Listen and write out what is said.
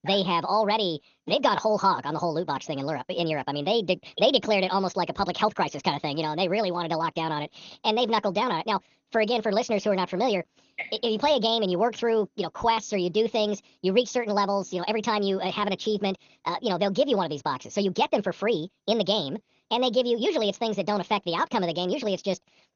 they have already they've gone whole hog on the whole loot box thing in Europe. In Europe, I mean they de- they declared it almost like a public health crisis kind of thing, you know, and they really wanted to lock down on it, and they've knuckled down on it now for again for listeners who are not familiar if you play a game and you work through you know quests or you do things you reach certain levels you know every time you have an achievement uh, you know they'll give you one of these boxes so you get them for free in the game and they give you usually it's things that don't affect the outcome of the game usually it's just